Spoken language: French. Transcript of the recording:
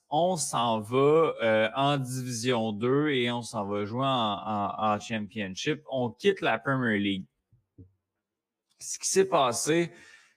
on s'en va euh, en division 2 et on s'en va jouer en, en, en championship. On quitte la Premier League. Ce qui s'est passé,